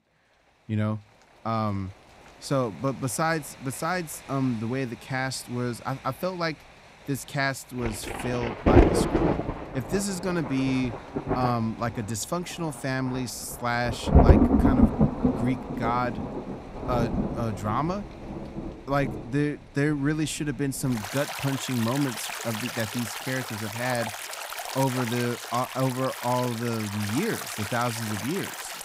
You know. Um. So, but besides besides um the way the cast was, I I felt like. This cast was filled by the script. If this is gonna be um, like a dysfunctional family slash like kind of Greek god uh, uh, drama, like there there really should have been some gut punching moments of the, that these characters have had over the uh, over all the years, the thousands of years